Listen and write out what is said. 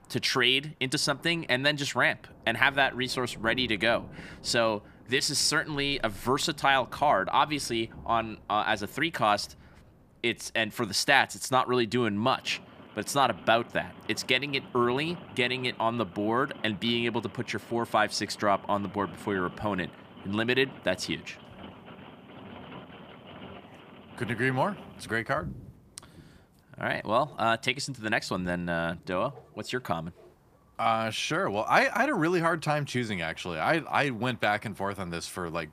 To trade into something and then just ramp and have that resource ready to go. So this is certainly a versatile card. Obviously, on uh, as a three cost, it's and for the stats, it's not really doing much. But it's not about that. It's getting it early, getting it on the board, and being able to put your four, five, six drop on the board before your opponent. In limited, that's huge. Couldn't agree more. It's a great card. All right. Well, uh, take us into the next one then, uh, Doa. What's your common? Uh, sure. Well, I, I had a really hard time choosing, actually. I, I went back and forth on this for like